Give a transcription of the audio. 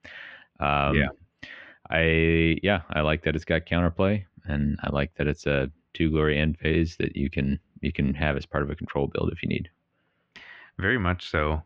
yeah, I yeah, I like that it's got counterplay, and I like that it's a two glory end phase that you can you can have as part of a control build if you need. Very much so,